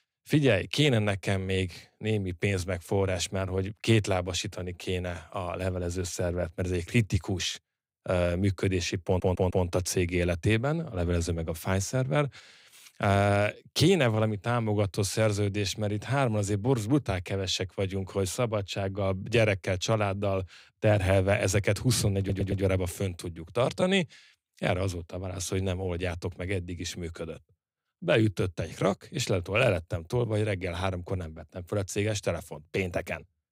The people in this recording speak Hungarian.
figyelj, kéne nekem még némi pénz meg már, mert hogy kétlábasítani kéne a levelező szervet, mert ez egy kritikus uh, működési pont a cég életében, a levelező meg a szerver kéne valami támogató szerződés, mert itt hárman azért buták kevesek vagyunk, hogy szabadsággal, gyerekkel, családdal terhelve ezeket 24 éve fönt tudjuk tartani. Erre azóta van az, hogy nem oldjátok, meg eddig is működött. Beütött egy rak, és lehet, le lettem tolva, hogy reggel háromkor nem vettem fel a céges telefont pénteken.